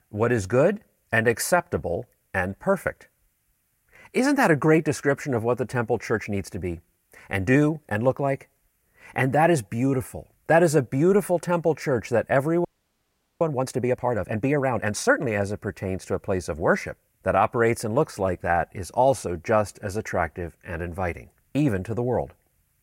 what is good and acceptable and perfect. Isn't that a great description of what the temple church needs to be and do and look like? And that is beautiful. That is a beautiful temple church that everyone wants to be a part of and be around, and certainly as it pertains to a place of worship that operates and looks like that is also just as attractive and inviting, even to the world.